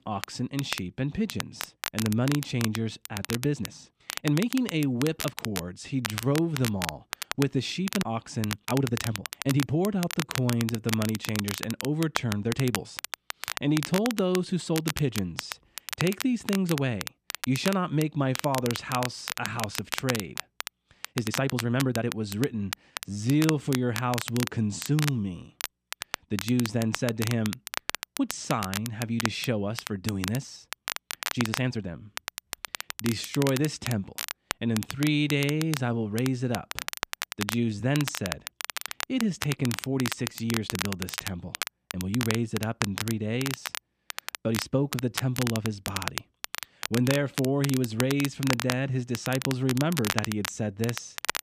oxen and sheep and pigeons, and the money changers at their business. And making a whip of cords, he drove them all, with the sheep and oxen, out of the temple. And he poured out the coins of the money changers and overturned their tables. And he told those who sold the pigeons, Take these things away. You shall not make my father's house a house of trade. His disciples remembered that it was written, Zeal for your house will consume me. The Jews then said to him, What sign have you to show us for doing this? Jesus answered them, Destroy this temple, and in three days I will raise it up. The Jews then said, It has taken forty six years to build this temple. And will you raise it up in three days? But he spoke of the temple of his body. When therefore he was raised from the dead, his disciples remembered that he had said this,